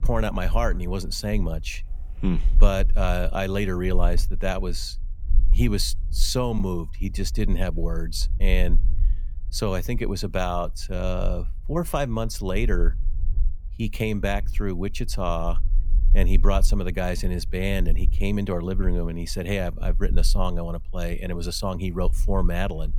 pouring out my heart and he wasn't saying much. Hmm. But uh, I later realized that that was he was so moved. He just didn't have words. and so I think it was about uh, four or five months later, he came back through Wichita, and he brought some of the guys in his band. And he came into our living room and he said, "Hey, I've, I've written a song I want to play, and it was a song he wrote for Madeline,